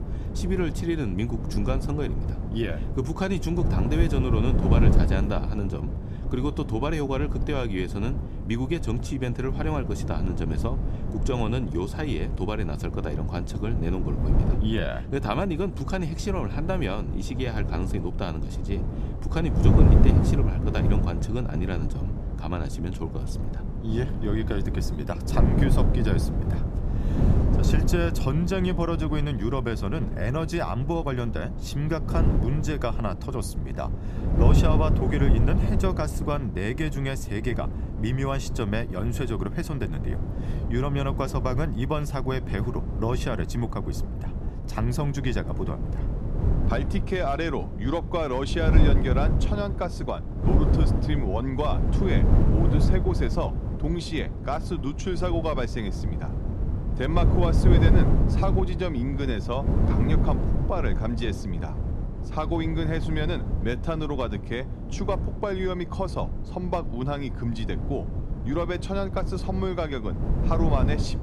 11월 7일은 미국 중간선거일입니다. 예. 그 북한이 중국 당대회 전으로는 도발을 자제한다 하는 점 그리고 또 도발의 효과를 극대화하기 위해서는 미국의 정치 이벤트를 활용할 것이다 하는 점에서 국정원은 요 사이에 도발에 나설 거다 이런 관측을 내놓은 걸로 보입니다. 예. 다만 이건 북한이 핵실험을 한다면 이 시기에 할 가능성이 높다는 것이지. 북한이 무조건 이때 핵실험을 할 거다 이런 관측은 아니라는 점 감안하시면 좋을 것 같습니다. 예, 여기까지 듣겠습니다. 장규석 기자였습니다. 자, 실제 전쟁이 벌어지고 있는 유럽에서는 에너지 안보와 관련된 심각한 문제가 하나 터졌습니다. 러시아와 독일을 잇는 해저 가스관 4개 중에 3개가 미묘한 시점에 연쇄적으로 훼손됐는데요. 유럽 연합과 서방은 이번 사고의 배후로 러시아를 지목하고 있습니다. 장성주 기자가 보도합니다. 발티해 아래로 유럽과 러시아를 연결한 천연가스관 노르트 스트림 1과 2의 모두 세 곳에서 동시에 가스 누출 사고가 발생했습니다. 덴마크와 스웨덴은 사고 지점 인근에서 강력한 폭발을 감지했습니다. 사고 인근 해수면은 메탄으로 가득해 추가 폭발 위험이 커서 선박 운항이 금지됐고 유럽의 천연가스 선물 가격은 하루